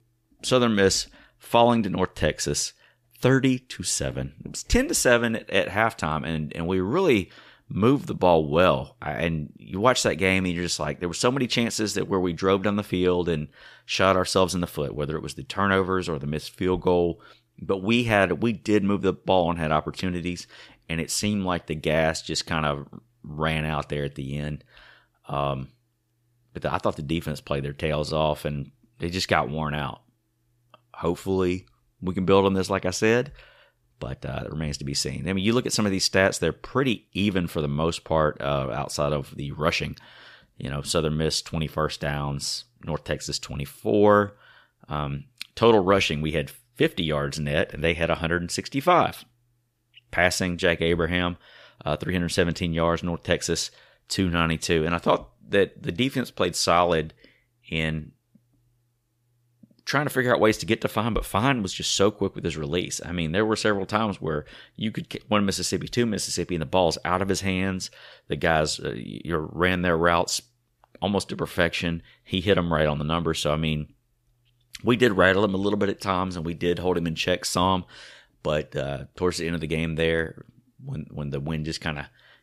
Southern Miss falling to North Texas 30 to 7. It was ten to seven at, at halftime, and and we really Move the ball well, and you watch that game, and you're just like, there were so many chances that where we drove down the field and shot ourselves in the foot, whether it was the turnovers or the missed field goal. But we had we did move the ball and had opportunities, and it seemed like the gas just kind of ran out there at the end. Um, but the, I thought the defense played their tails off and they just got worn out. Hopefully, we can build on this, like I said. But uh, it remains to be seen. I mean, you look at some of these stats, they're pretty even for the most part uh, outside of the rushing. You know, Southern Miss, 21st downs, North Texas, 24. Um, total rushing, we had 50 yards net, and they had 165. Passing, Jack Abraham, uh, 317 yards, North Texas, 292. And I thought that the defense played solid in trying to figure out ways to get to fine, but fine was just so quick with his release. I mean, there were several times where you could get one Mississippi, two Mississippi, and the ball's out of his hands. The guys uh, you're, ran their routes almost to perfection. He hit them right on the number. So, I mean, we did rattle him a little bit at times, and we did hold him in check some. But uh, towards the end of the game there, when when the wind just kind of